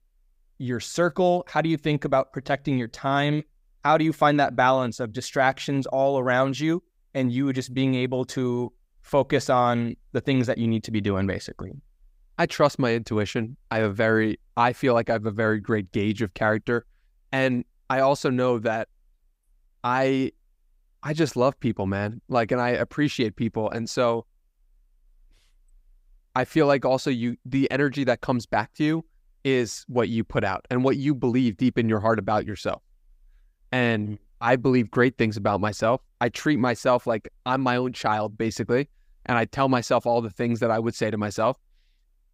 your circle? How do you think about protecting your time? How do you find that balance of distractions all around you and you just being able to? focus on the things that you need to be doing basically i trust my intuition i have a very i feel like i have a very great gauge of character and i also know that i i just love people man like and i appreciate people and so i feel like also you the energy that comes back to you is what you put out and what you believe deep in your heart about yourself and I believe great things about myself. I treat myself like I'm my own child basically, and I tell myself all the things that I would say to myself.